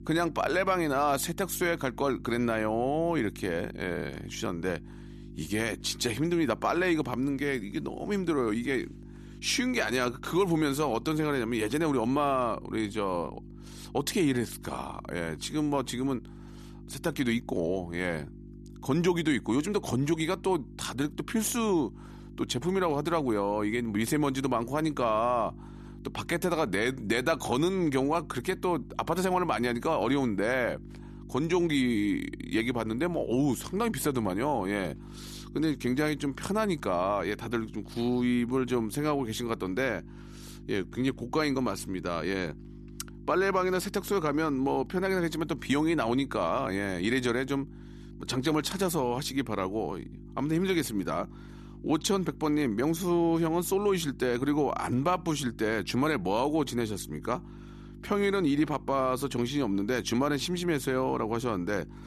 그냥 빨래방이나 세탁소에 갈걸 그랬나요? 이렇게 예, 해주셨는데 이게 진짜 힘듭니다. 빨래 이거 밟는 게 이게 너무 힘들어요. 이게 쉬운 게 아니야. 그걸 보면서 어떤 생각을 했냐면, 예전에 우리 엄마, 우리, 저, 어떻게 일했을까. 예, 지금 뭐, 지금은 세탁기도 있고, 예, 건조기도 있고, 요즘도 건조기가 또 다들 또 필수 또 제품이라고 하더라고요. 이게 미세먼지도 많고 하니까, 또밖에다가 내다 거는 경우가 그렇게 또, 아파트 생활을 많이 하니까 어려운데, 건조기 얘기 봤는데, 뭐, 어우, 상당히 비싸더만요. 예. 근데 굉장히 좀 편하니까, 예, 다들 좀 구입을 좀 생각하고 계신 것 같던데, 예, 굉장히 고가인 것맞습니다 예. 빨래방이나 세탁소에 가면 뭐 편하긴 하겠지만 또 비용이 나오니까, 예, 이래저래 좀 장점을 찾아서 하시기 바라고, 아무튼 힘들겠습니다. 5100번님, 명수 형은 솔로이실 때, 그리고 안 바쁘실 때 주말에 뭐하고 지내셨습니까? 평일은 일이 바빠서 정신이 없는데 주말에 심심해서요 라고 하셨는데,